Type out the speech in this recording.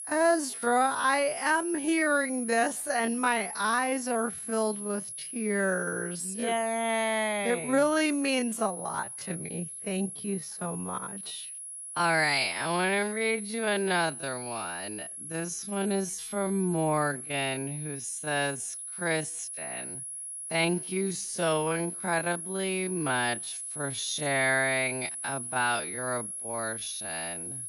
Ezra, I am hearing this and my eyes are filled with tears. Yay. It, it really means a lot to me. Thank you so much. All right. I want to read you another one. This one is from Morgan, who says, Kristen, thank you so incredibly much for sharing about your abortion.